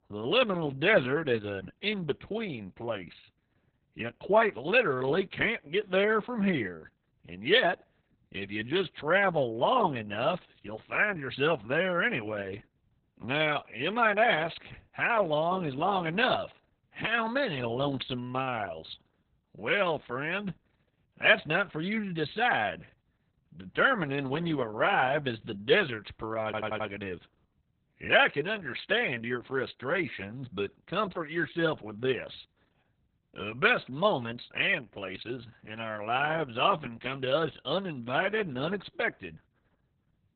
The Liminal Desert is an in-between place. You quite literally can't get there from here, and yet, if you just travel long enough, you'll find yourself there anyway. Now, you might ask, how long is long enough? How many lonesome miles? Well, friend, that's not for you to decide. Determining when you arrive is the desert's prerogative. Yeah, I can understand your frustrations, but comfort yourself with this. The best moments and places in our lives often come to us uninvited and unexpected.